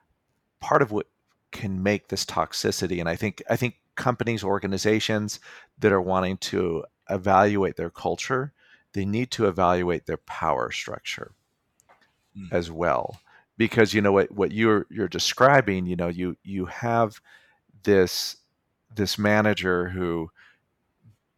a part of what can make this toxicity and i think i think companies organizations that are wanting to evaluate their culture they need to evaluate their power structure mm. as well because you know what, what you're, you're describing you know you, you have this this manager who